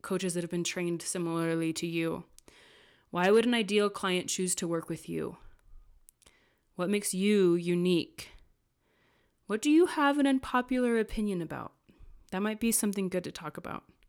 coaches that have been trained similarly to you why would an ideal client choose to work with you what makes you unique? What do you have an unpopular opinion about? That might be something good to talk about.